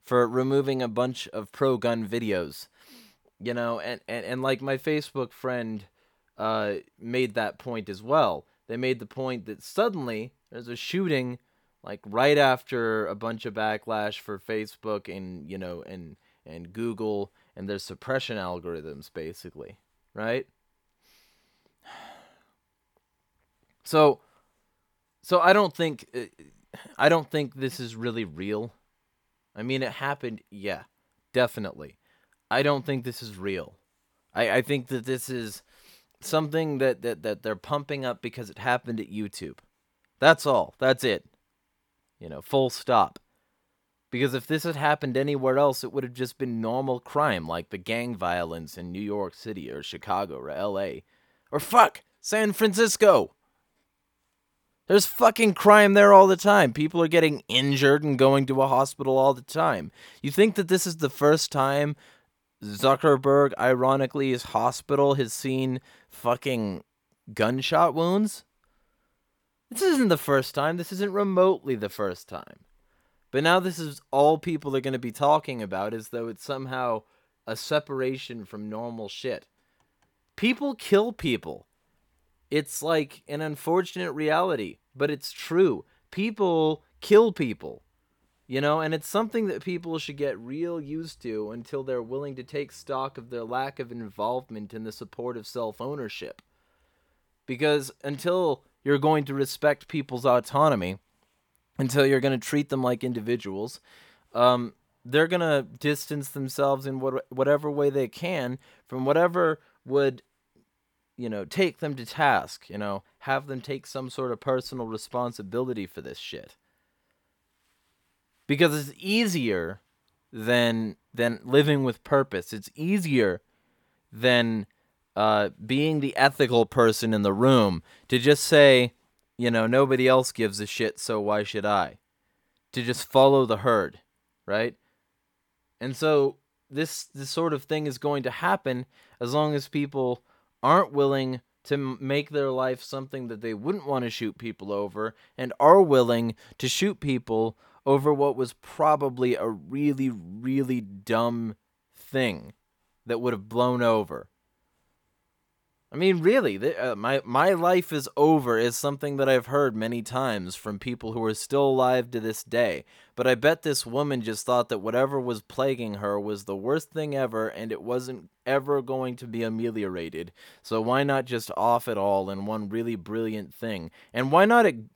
for removing a bunch of pro gun videos. You know, and, and, and like my Facebook friend uh made that point as well. They made the point that suddenly there's a shooting like right after a bunch of backlash for Facebook and, you know, and and Google and their suppression algorithms basically, right? So so I don't think I don't think this is really real. I mean, it happened, yeah, definitely. I don't think this is real. I, I think that this is something that, that, that they're pumping up because it happened at YouTube. That's all. That's it. You know, full stop. Because if this had happened anywhere else, it would have just been normal crime like the gang violence in New York City or Chicago or LA. Or fuck! San Francisco! There's fucking crime there all the time. People are getting injured and going to a hospital all the time. You think that this is the first time Zuckerberg, ironically, his hospital has seen fucking gunshot wounds? This isn't the first time. This isn't remotely the first time. But now this is all people are going to be talking about as though it's somehow a separation from normal shit. People kill people. It's like an unfortunate reality, but it's true. People kill people, you know, and it's something that people should get real used to until they're willing to take stock of their lack of involvement in the support of self ownership. Because until you're going to respect people's autonomy, until you're going to treat them like individuals, um, they're going to distance themselves in whatever way they can from whatever would. You know, take them to task. You know, have them take some sort of personal responsibility for this shit. Because it's easier than than living with purpose. It's easier than uh, being the ethical person in the room to just say, you know, nobody else gives a shit, so why should I? To just follow the herd, right? And so this this sort of thing is going to happen as long as people. Aren't willing to make their life something that they wouldn't want to shoot people over, and are willing to shoot people over what was probably a really, really dumb thing that would have blown over. I mean, really, they, uh, my, my life is over is something that I've heard many times from people who are still alive to this day. But I bet this woman just thought that whatever was plaguing her was the worst thing ever and it wasn't ever going to be ameliorated. So why not just off it all in one really brilliant thing? And why not at